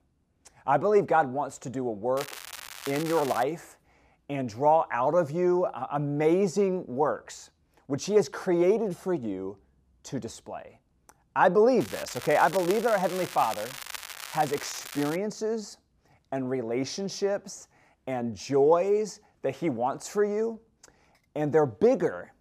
I believe God wants to do a work in your life. And draw out of you amazing works which he has created for you to display. I believe this, okay? I believe that our Heavenly Father has experiences and relationships and joys that he wants for you, and they're bigger